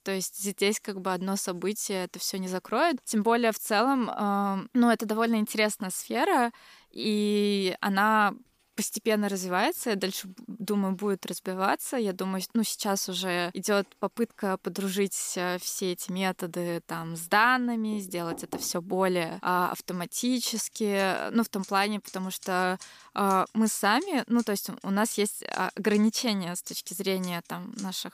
То есть здесь как бы одно событие это все не закроет. Тем более в целом, э, ну это довольно интересная сфера и она постепенно развивается, я дальше думаю, будет развиваться. Я думаю, ну сейчас уже идет попытка подружить все эти методы там с данными, сделать это все более автоматически, ну в том плане, потому что мы сами, ну то есть у нас есть ограничения с точки зрения там